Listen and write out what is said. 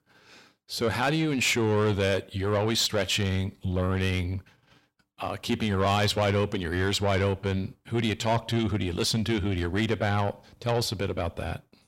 So, how do you ensure that you're always stretching, learning, uh, keeping your eyes wide open, your ears wide open? Who do you talk to? Who do you listen to? Who do you read about? Tell us a bit about that.